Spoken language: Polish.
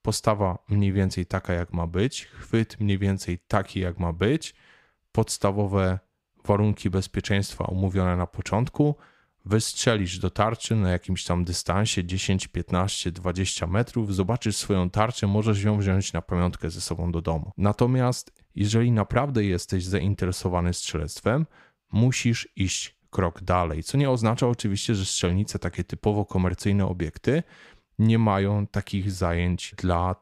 Postawa mniej więcej taka, jak ma być, chwyt mniej więcej taki, jak ma być, podstawowe warunki bezpieczeństwa omówione na początku. Wystrzelisz do tarczy na jakimś tam dystansie 10, 15, 20 metrów, zobaczysz swoją tarczę, możesz ją wziąć na pamiątkę ze sobą do domu. Natomiast, jeżeli naprawdę jesteś zainteresowany strzelectwem, musisz iść krok dalej. Co nie oznacza oczywiście, że strzelnice, takie typowo komercyjne obiekty, nie mają takich zajęć dla